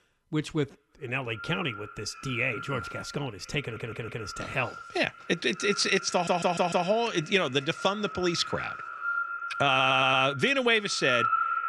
which with in la county with this da george Gascone is taking us to hell yeah it, it, it's it's the whole it, you know the defund the, the police crowd uh, vina nueva said